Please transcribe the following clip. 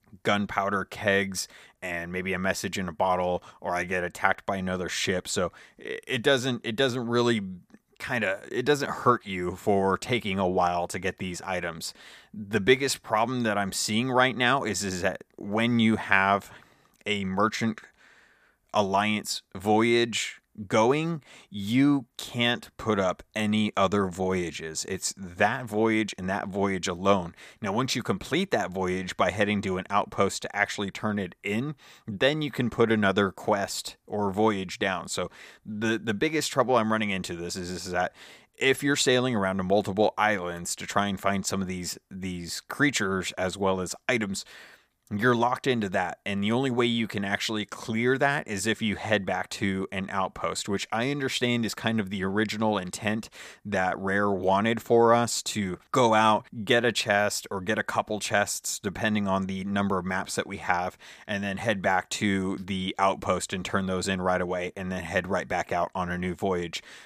gunpowder kegs and maybe a message in a bottle or i get attacked by another ship so it doesn't it doesn't really kind of it doesn't hurt you for taking a while to get these items the biggest problem that i'm seeing right now is is that when you have a merchant alliance voyage going you can't put up any other voyages it's that voyage and that voyage alone now once you complete that voyage by heading to an outpost to actually turn it in then you can put another quest or voyage down so the the biggest trouble i'm running into this is, is that if you're sailing around to multiple islands to try and find some of these these creatures as well as items you're locked into that, and the only way you can actually clear that is if you head back to an outpost, which I understand is kind of the original intent that Rare wanted for us to go out, get a chest, or get a couple chests, depending on the number of maps that we have, and then head back to the outpost and turn those in right away, and then head right back out on a new voyage.